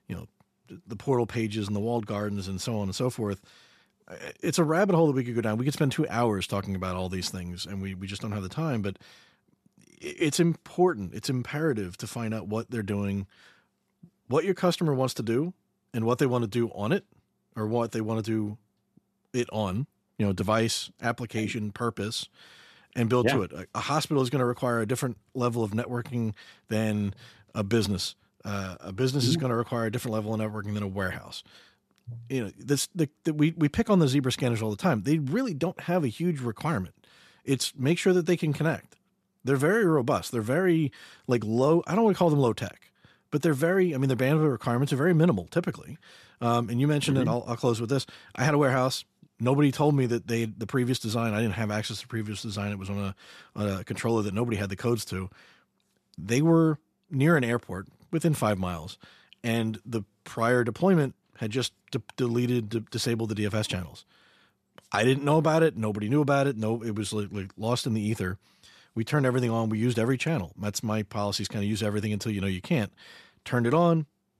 you know, the portal pages and the walled gardens and so on and so forth. It's a rabbit hole that we could go down. We could spend 2 hours talking about all these things and we, we just don't have the time, but it's important. It's imperative to find out what they're doing, what your customer wants to do and what they want to do on it or what they want to do it on you know, device application purpose and build yeah. to it. A, a hospital is going to require a different level of networking than a business. Uh, a business mm-hmm. is going to require a different level of networking than a warehouse. You know, this, the, the, we, we pick on the zebra scanners all the time. They really don't have a huge requirement. It's make sure that they can connect. They're very robust. They're very like low. I don't want to call them low tech, but they're very, I mean, the bandwidth requirements are very minimal typically. Um, and you mentioned mm-hmm. it, I'll, I'll close with this. I had a warehouse, Nobody told me that they the previous design. I didn't have access to previous design. It was on a, a controller that nobody had the codes to. They were near an airport, within five miles, and the prior deployment had just d- deleted, d- disabled the DFS channels. I didn't know about it. Nobody knew about it. No, it was like, like lost in the ether. We turned everything on. We used every channel. That's my policy is kind of use everything until you know you can't. Turned it on